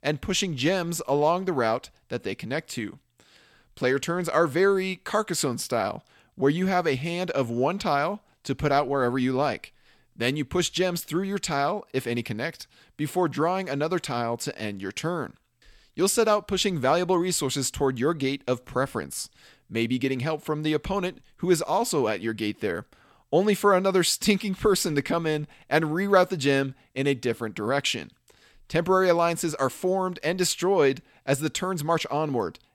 and pushing gems along the route that they connect to. Player turns are very Carcassonne style, where you have a hand of one tile to put out wherever you like. Then you push gems through your tile, if any connect, before drawing another tile to end your turn. You'll set out pushing valuable resources toward your gate of preference, maybe getting help from the opponent who is also at your gate there, only for another stinking person to come in and reroute the gem in a different direction. Temporary alliances are formed and destroyed as the turns march onward,